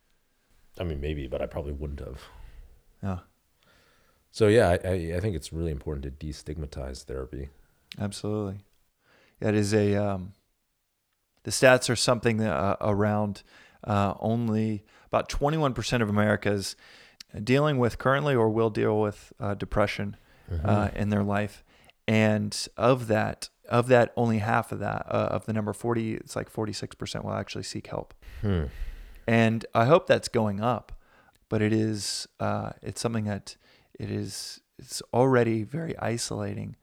i mean maybe but i probably wouldn't have yeah so yeah i I think it's really important to destigmatize therapy absolutely that is a um, the stats are something that, uh, around uh, only about 21% of americans dealing with currently or will deal with uh, depression mm-hmm. uh, in their life and of that of that only half of that uh, of the number 40 it's like 46% will actually seek help hmm. And I hope that's going up, but it is. Uh, it's something that it is. It's already very isolating